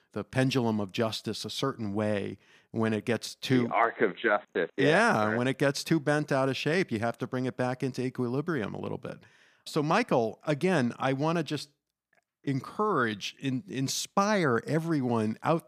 the pendulum of justice a certain way when it gets too. The arc of justice. Yeah. yeah right. When it gets too bent out of shape, you have to bring it back into equilibrium a little bit. So, Michael, again, I want to just. Encourage and in, inspire everyone out